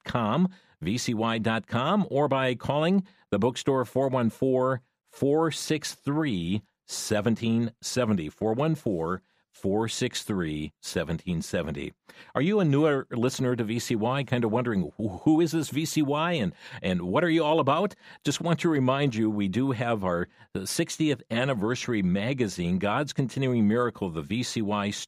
vcy.com or by calling the bookstore 414-463-1770 414 463 1770 463-1770. are you a newer listener to vcy? kind of wondering, who is this vcy and, and what are you all about? just want to remind you, we do have our 60th anniversary magazine, god's continuing miracle, the vcy